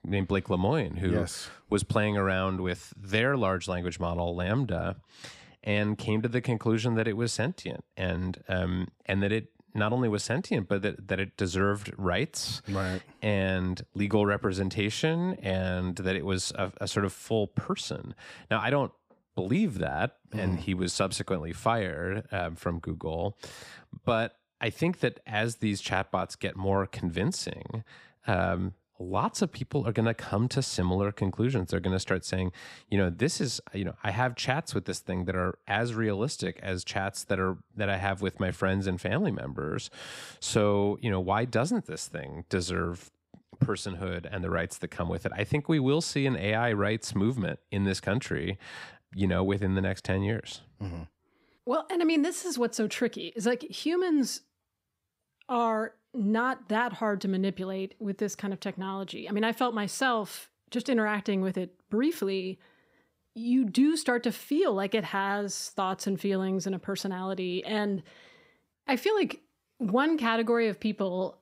named Blake Lemoine, who yes. was playing around with their large language model Lambda, and came to the conclusion that it was sentient and um, and that it not only was sentient but that, that it deserved rights right. and legal representation and that it was a, a sort of full person now i don't believe that mm. and he was subsequently fired um, from google but i think that as these chatbots get more convincing um, lots of people are going to come to similar conclusions they're going to start saying you know this is you know i have chats with this thing that are as realistic as chats that are that i have with my friends and family members so you know why doesn't this thing deserve personhood and the rights that come with it i think we will see an ai rights movement in this country you know within the next 10 years mm-hmm. well and i mean this is what's so tricky is like humans are not that hard to manipulate with this kind of technology. I mean, I felt myself just interacting with it briefly, you do start to feel like it has thoughts and feelings and a personality. And I feel like one category of people